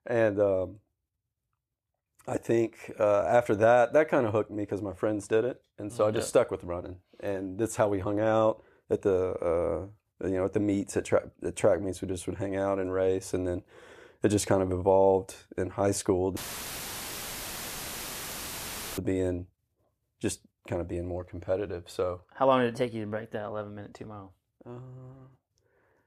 and um, i think uh, after that that kind of hooked me because my friends did it and so okay. i just stuck with running and that's how we hung out at the, uh, you know, at the meets at tra- the track meets we just would hang out and race and then it just kind of evolved in high school to be in just Kind of being more competitive. So, how long did it take you to break that 11 minute two mile? Uh,